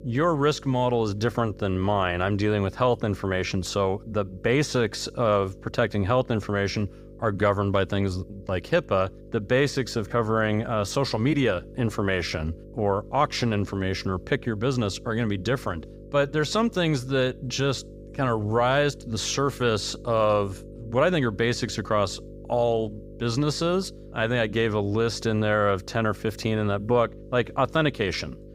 your risk model is different than mine. I'm dealing with health information. So, the basics of protecting health information are governed by things like HIPAA. The basics of covering uh, social media information or auction information or pick your business are going to be different. But there's some things that just kind of rise to the surface of what I think are basics across. All businesses. I think I gave a list in there of ten or fifteen in that book. Like authentication.